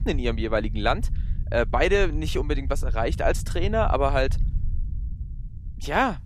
in ihrem jeweiligen Land. Äh, beide nicht unbedingt was erreicht als Trainer, aber halt ja.